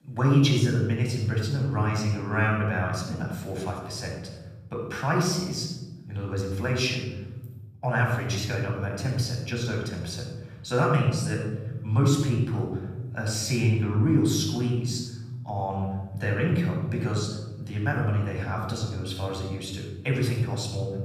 wages at the minute in Britain are rising around about something about 4-5%. or 5%. But prices, in other words, inflation, on average is going up about 10%, just over 10%. So that means that most people are seeing a real squeeze on their income because the amount of money they have doesn't go as far as it used to. Everything costs more,